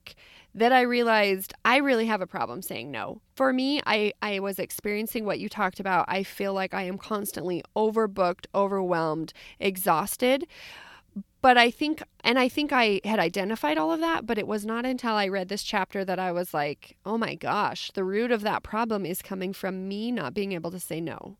that I realized I really have a problem saying no. For me, I, I was experiencing what you talked about. I feel like I am constantly overbooked, overwhelmed, exhausted. But I think, and I think I had identified all of that, but it was not until I read this chapter that I was like, oh my gosh, the root of that problem is coming from me not being able to say no.